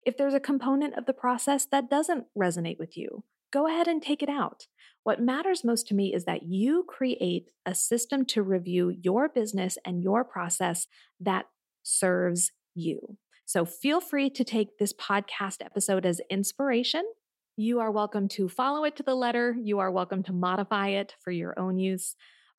If there's a component of the process that doesn't resonate with you, go ahead and take it out. What matters most to me is that you create a system to review your business and your process that serves you. So feel free to take this podcast episode as inspiration. You are welcome to follow it to the letter. You are welcome to modify it for your own use.